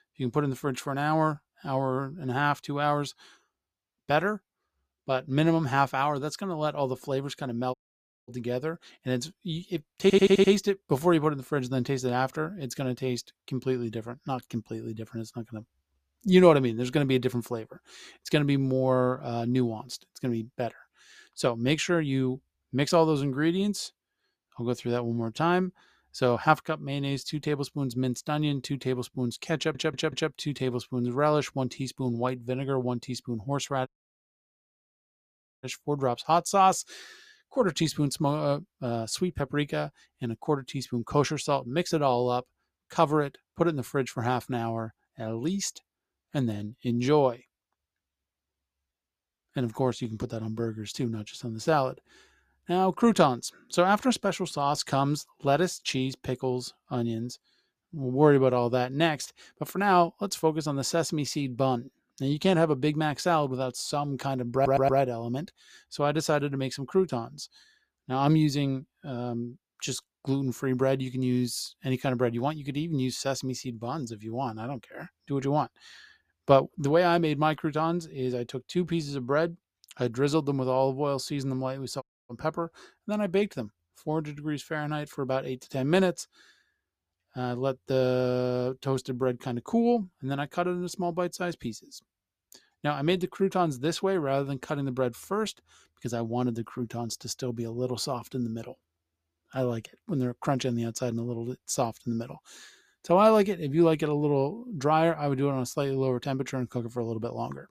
You can put it in the fridge for an hour, hour and a half, two hours, better, but minimum half hour. That's going to let all the flavors kind of meld together. And it's, you, it taste it before you put it in the fridge, and then taste it after. It's going to taste completely different. Not completely different. It's not going to, you know what I mean? There's going to be a different flavor. It's going to be more uh, nuanced. It's going to be better. So make sure you mix all those ingredients. I'll go through that one more time. So half a cup mayonnaise, two tablespoons minced onion, two tablespoons ketchup, two tablespoons relish, one teaspoon white vinegar, one teaspoon horseradish, four drops hot sauce, quarter teaspoon sm- uh, uh, sweet paprika, and a quarter teaspoon kosher salt, mix it all up, cover it, put it in the fridge for half an hour at least, and then enjoy. And of course you can put that on burgers, too, not just on the salad. Now, croutons. So after a special sauce comes lettuce, cheese, pickles, onions we'll worry about all that next but for now let's focus on the sesame seed bun now you can't have a big mac salad without some kind of bread element so i decided to make some croutons now i'm using um, just gluten free bread you can use any kind of bread you want you could even use sesame seed buns if you want i don't care do what you want but the way i made my croutons is i took two pieces of bread i drizzled them with olive oil seasoned them lightly with salt and pepper and then i baked them 400 degrees fahrenheit for about eight to ten minutes I uh, let the toasted bread kind of cool and then I cut it into small bite sized pieces. Now, I made the croutons this way rather than cutting the bread first because I wanted the croutons to still be a little soft in the middle. I like it when they're crunchy on the outside and a little bit soft in the middle. So I like it. If you like it a little drier, I would do it on a slightly lower temperature and cook it for a little bit longer.